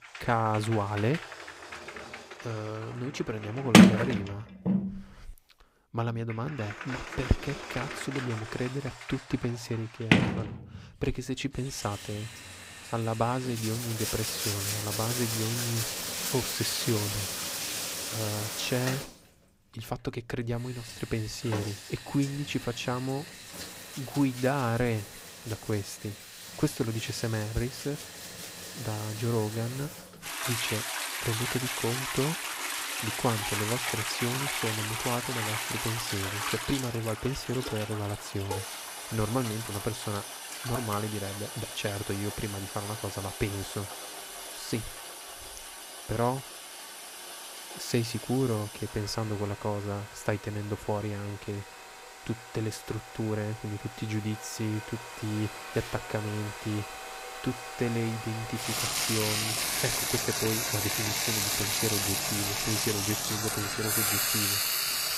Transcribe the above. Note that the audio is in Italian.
casuale, Uh, noi ci prendiamo quello che arriva, ma la mia domanda è: ma perché cazzo dobbiamo credere a tutti i pensieri che arrivano? Perché se ci pensate, alla base di ogni depressione, alla base di ogni os- ossessione, uh, c'è il fatto che crediamo ai nostri pensieri e quindi ci facciamo guidare da questi. Questo lo dice Sam Harris da Joe Rogan: dice rendetevi conto di quanto le vostre azioni sono mutuate dai vostri pensieri, cioè prima arriva il pensiero e poi arriva l'azione e normalmente una persona normale direbbe beh certo io prima di fare una cosa la penso, sì, però sei sicuro che pensando quella cosa stai tenendo fuori anche tutte le strutture, quindi tutti i giudizi, tutti gli attaccamenti, tutte le identificazioni. Ecco, questa è poi la definizione di pensiero oggettivo, pensiero oggettivo, pensiero soggettivo.